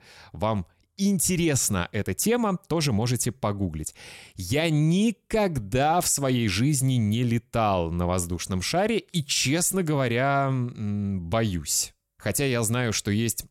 вам... Интересна эта тема, тоже можете погуглить. Я никогда в своей жизни не летал на воздушном шаре и, честно говоря, боюсь. Хотя я знаю, что